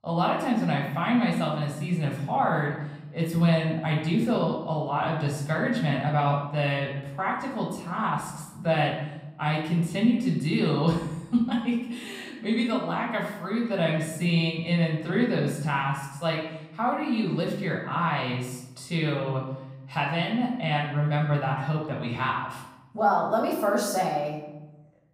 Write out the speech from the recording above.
a lot of times when I find myself in a season of hard, it's when I do feel a lot of discouragement about the practical tasks that I continue to do. like maybe the lack of fruit that I'm seeing in and through those tasks. Like, how do you lift your eyes to heaven and remember that hope that we have? Well, let me first say,